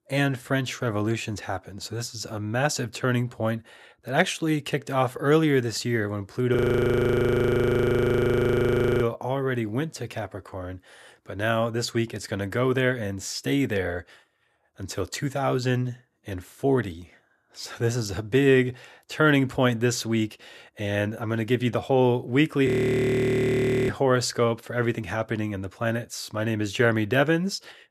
and French revolutions happened. So, this is a massive turning point that actually kicked off earlier this year when Pluto already went to Capricorn. But now, this week, it's going to go there and stay there until 2040 so this is a big turning point this week and i'm going to give you the whole weekly horoscope for everything happening in the planets my name is jeremy devins